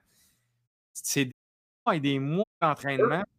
c'est des mois et des mois d'entraînement